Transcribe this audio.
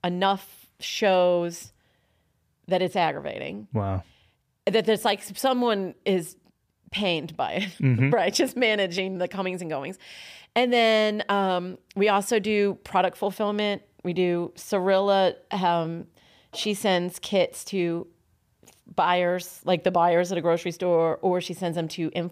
enough shows that it's aggravating. Wow. That there's like someone is pained by it, mm-hmm. right? Just managing the comings and goings. And then um we also do product fulfillment. We do Cirilla, um she sends kits to buyers, like the buyers at a grocery store, or she sends them to